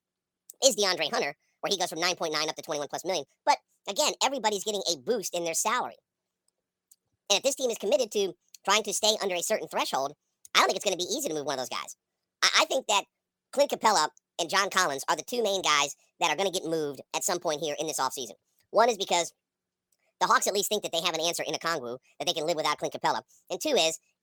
is deandre hunter where he goes from 9.9 up to 21 plus million but again everybody's getting a boost in their salary and if this team is committed to trying to stay under a certain threshold i don't think it's going to be easy to move one of those guys I, I think that clint capella and john collins are the two main guys that are going to get moved at some point here in this offseason one is because the Hawks at least think that they have an answer in a Kongwu, that they can live without Clint Capella. And two is